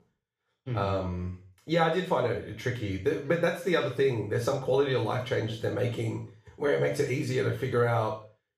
Mm-hmm. Um, yeah, I did find it tricky, but that's the other thing. There's some quality of life changes they're making where it makes it easier to figure out.